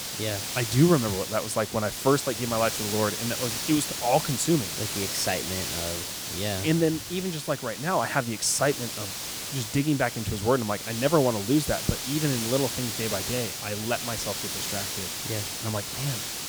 Yeah, I do remember what that was like when I first like gave my life to the Lord, and that was it was all consuming, like the excitement of yeah. And then even just like right now, I have the excitement of just digging back into His Word, and I'm like, I never want to lose that. But even in little things, day by day, I let myself get distracted. Yes. And I'm like, man,